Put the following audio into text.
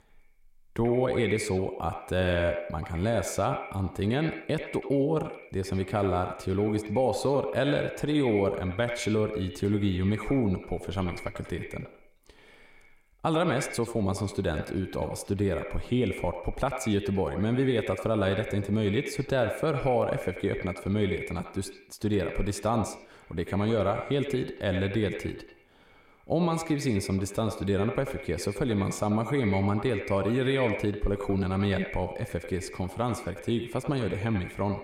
Då är det så att eh, man kan läsa antingen ett år, det som vi kallar teologiskt basår, eller tre år, en Bachelor i teologi och mission på Församlingsfakulteten. Allra mest så får man som student ut av att studera på helfart på plats i Göteborg, men vi vet att för alla är detta inte möjligt så därför har FFG öppnat för möjligheten att studera på distans. Och det kan man göra heltid eller deltid. Om man skrivs in som distansstuderande på FFG så följer man samma schema om man deltar i realtid på lektionerna med hjälp av FFGs konferensverktyg, fast man gör det hemifrån.